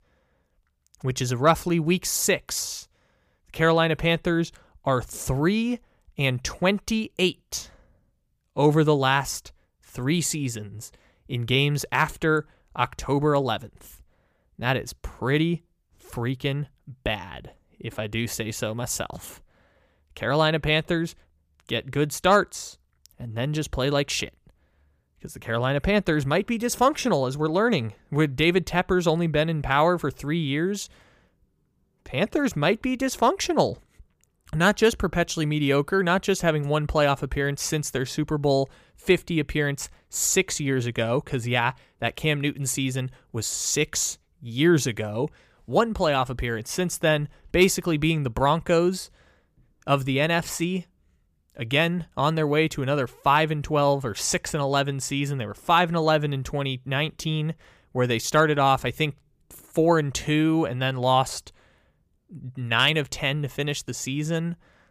which is roughly week six, the Carolina Panthers are 3 and 28 over the last three seasons in games after October 11th. That is pretty freaking bad, if I do say so myself. Carolina Panthers get good starts and then just play like shit. Because the Carolina Panthers might be dysfunctional as we're learning. With David Tepper's only been in power for three years, Panthers might be dysfunctional. Not just perpetually mediocre, not just having one playoff appearance since their Super Bowl 50 appearance six years ago. Because, yeah, that Cam Newton season was six years ago. One playoff appearance since then, basically being the Broncos of the NFC. Again on their way to another 5 and 12 or 6 and 11 season they were 5 and 11 in 2019 where they started off I think 4 and 2 and then lost 9 of 10 to finish the season